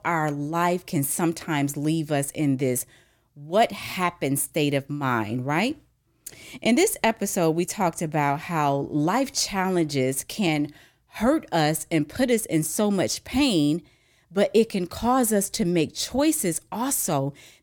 our life can sometimes leave us in this what happened state of mind, right? In this episode, we talked about how life challenges can hurt us and put us in so much pain. But it can cause us to make choices also